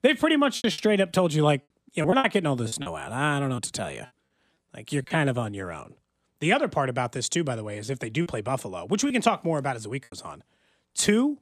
They've pretty much just straight up told you, like, yeah, we're not getting all this snow out. I don't know what to tell you. Like, you're kind of on your own. The other part about this, too, by the way, is if they do play Buffalo, which we can talk more about as the week goes on, two